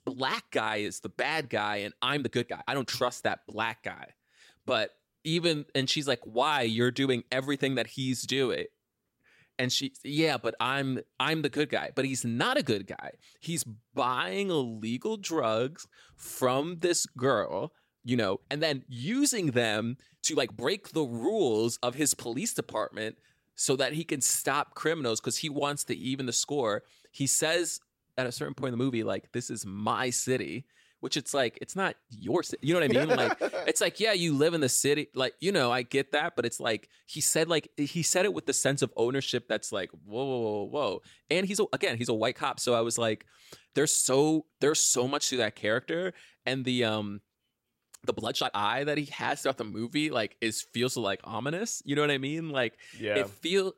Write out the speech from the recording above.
black guy is the bad guy and i'm the good guy i don't trust that black guy but even and she's like why you're doing everything that he's doing and she yeah but i'm i'm the good guy but he's not a good guy he's buying illegal drugs from this girl you know and then using them to like break the rules of his police department so that he can stop criminals because he wants to even the score he says at a certain point in the movie like this is my city Which it's like it's not yours, you know what I mean? Like it's like yeah, you live in the city, like you know I get that, but it's like he said, like he said it with the sense of ownership. That's like whoa, whoa, whoa, and he's again, he's a white cop. So I was like, there's so there's so much to that character, and the um, the bloodshot eye that he has throughout the movie, like is feels like ominous. You know what I mean? Like it feels.